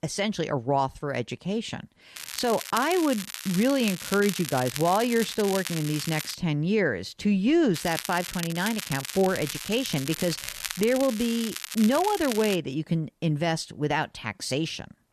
essentially a Roth for education. So, I would really encourage you guys while you're still working in these next 10 years to use that 529 account for education because there will be no other way that you can invest without taxation